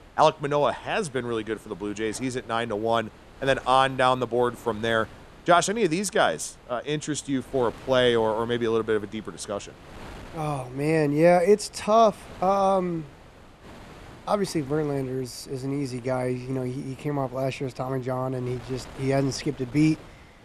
Alec Manoa has been really good for the Blue Jays. He's at nine to one, and then on down the board from there. Josh, any of these guys uh, interest you for a play, or, or maybe a little bit of a deeper discussion? Oh man, yeah, it's tough. Um, obviously, Verlander is an easy guy. You know, he, he came off last year as Tom and John, and he just he hasn't skipped a beat.